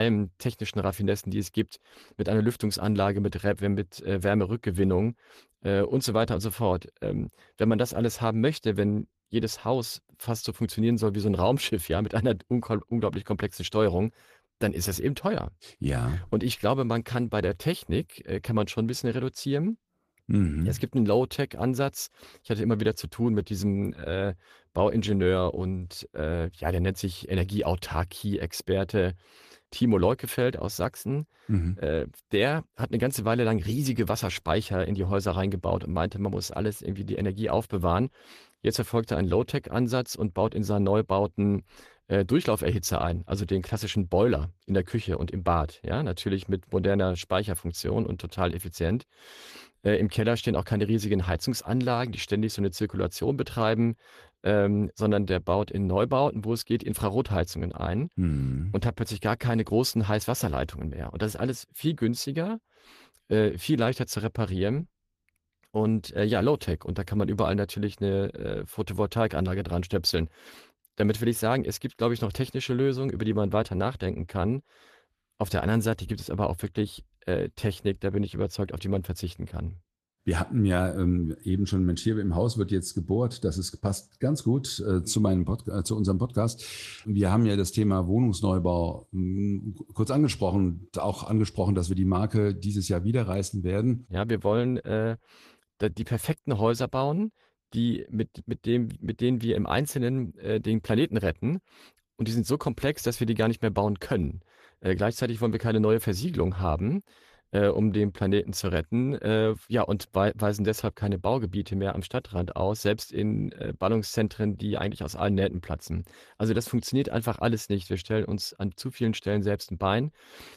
technischen Raffinessen, die es gibt, mit einer Lüftungsanlage, mit, mit äh, Wärmerückgewinnung äh, und so weiter und so fort. Ähm, wenn man das alles haben möchte, wenn jedes Haus fast so funktionieren soll wie so ein Raumschiff, ja, mit einer un- unglaublich komplexen Steuerung, dann ist das eben teuer. Ja. Und ich glaube, man kann bei der Technik, kann man schon ein bisschen reduzieren. Mhm. Es gibt einen Low-Tech-Ansatz. Ich hatte immer wieder zu tun mit diesem äh, Bauingenieur und, äh, ja, der nennt sich Energieautarkie-Experte Timo Leukefeld aus Sachsen. Mhm. Äh, der hat eine ganze Weile lang riesige Wasserspeicher in die Häuser reingebaut und meinte, man muss alles irgendwie die Energie aufbewahren. Jetzt erfolgt er einen Low-Tech-Ansatz und baut in seinen Neubauten Durchlauferhitzer ein, also den klassischen Boiler in der Küche und im Bad, ja, natürlich mit moderner Speicherfunktion und total effizient. Äh, Im Keller stehen auch keine riesigen Heizungsanlagen, die ständig so eine Zirkulation betreiben, ähm, sondern der baut in Neubauten, wo es geht, Infrarotheizungen ein hm. und hat plötzlich gar keine großen Heißwasserleitungen mehr. Und das ist alles viel günstiger, äh, viel leichter zu reparieren und äh, ja, low-tech. Und da kann man überall natürlich eine äh, Photovoltaikanlage dran stöpseln. Damit will ich sagen, es gibt, glaube ich, noch technische Lösungen, über die man weiter nachdenken kann. Auf der anderen Seite gibt es aber auch wirklich äh, Technik, da bin ich überzeugt, auf die man verzichten kann. Wir hatten ja ähm, eben schon, Mensch, hier im Haus wird jetzt gebohrt, das ist, passt ganz gut äh, zu meinem Pod- äh, zu unserem Podcast. Wir haben ja das Thema Wohnungsneubau m- kurz angesprochen, auch angesprochen, dass wir die Marke dieses Jahr wieder reißen werden. Ja, wir wollen, äh, die perfekten Häuser bauen. Die mit, mit, dem, mit denen wir im Einzelnen äh, den Planeten retten. Und die sind so komplex, dass wir die gar nicht mehr bauen können. Äh, gleichzeitig wollen wir keine neue Versiegelung haben, äh, um den Planeten zu retten. Äh, ja, und bei, weisen deshalb keine Baugebiete mehr am Stadtrand aus, selbst in äh, Ballungszentren, die eigentlich aus allen Nähten platzen. Also das funktioniert einfach alles nicht. Wir stellen uns an zu vielen Stellen selbst ein Bein.